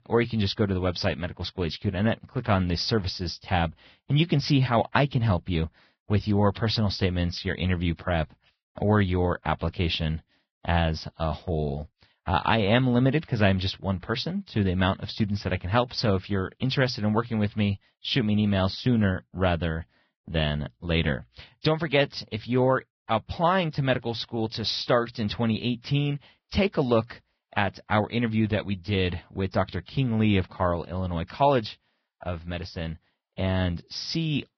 or you can just go to the website medicalschoolhq.net, and click on the Services tab, and you can see how I can help you with your personal statements, your interview prep, or your application as a whole. Uh, I am limited because I'm just one person to the amount of students that I can help. So if you're interested in working with me, shoot me an email sooner rather then later don't forget if you're applying to medical school to start in 2018 take a look at our interview that we did with Dr. King Lee of Carl Illinois College of Medicine and see